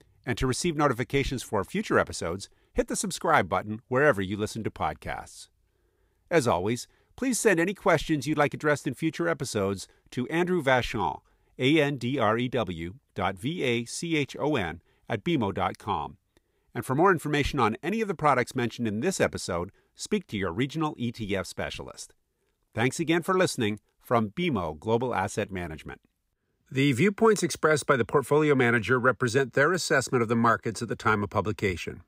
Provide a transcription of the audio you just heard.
And to receive notifications for future episodes, hit the subscribe button wherever you listen to podcasts. As always, please send any questions you'd like addressed in future episodes to Andrew Vachon, V A C H O N at BMO.com. And for more information on any of the products mentioned in this episode, Speak to your regional ETF specialist. Thanks again for listening from BMO Global Asset Management. The viewpoints expressed by the portfolio manager represent their assessment of the markets at the time of publication.